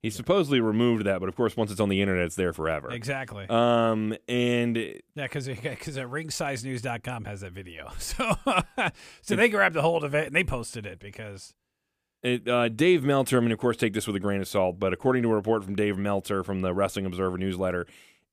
He yeah. supposedly removed that, but of course, once it's on the internet, it's there forever. Exactly. Um, and it, yeah, because because news dot has that video, so so it, they grabbed a hold of it and they posted it because. It, uh, Dave Melter. I mean, of course, take this with a grain of salt, but according to a report from Dave Melter from the Wrestling Observer Newsletter.